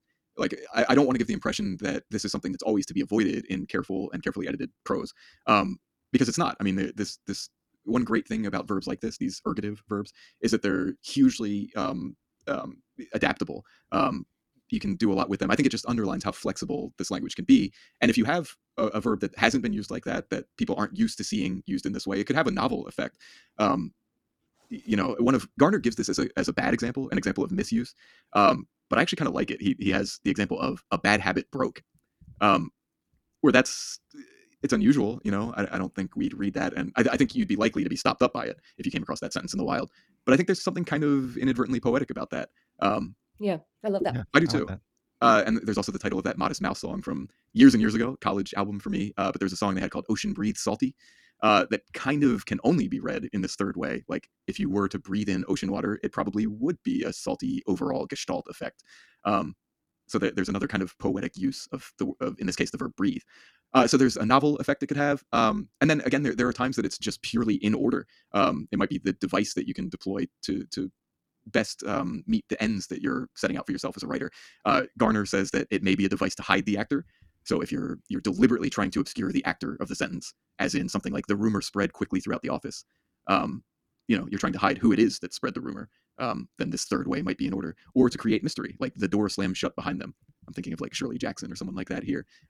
like I, I don't want to give the impression that this is something that's always to be avoided in careful and carefully edited prose, um, because it's not. I mean, the, this this one great thing about verbs like this, these ergative verbs, is that they're hugely um, um, adaptable. Um, you can do a lot with them. I think it just underlines how flexible this language can be, and if you have. A, a verb that hasn't been used like that that people aren't used to seeing used in this way it could have a novel effect um, y- you know one of garner gives this as a as a bad example an example of misuse um, but i actually kind of like it he he has the example of a bad habit broke um where that's it's unusual, you know. I, I don't think we'd read that. And I, th- I think you'd be likely to be stopped up by it if you came across that sentence in the wild. But I think there's something kind of inadvertently poetic about that. Um, yeah, I love that. Yeah, I do I too. Like that. Uh, and there's also the title of that Modest Mouse song from years and years ago, college album for me. Uh, but there was a song they had called Ocean Breathe Salty. Uh, that kind of can only be read in this third way. like, if you were to breathe in ocean water, it probably would be a salty overall gestalt effect. Um, so that there's another kind of poetic use of the, of, in this case, the verb breathe. Uh, so there's a novel effect it could have. Um, and then again, there, there are times that it's just purely in order. Um, it might be the device that you can deploy. To, to best um, meet the ends that you're setting out for yourself as a writer, uh, Garner says that it may be a device to hide the actor. So if you're you're deliberately trying to obscure the actor of the sentence, as in something like the rumor spread quickly throughout the office, um, you know you're trying to hide who it is that spread the rumor. Um, then this third way might be in order. Or to create mystery, like the door slams shut behind them. I'm thinking of like Shirley Jackson or someone like that here.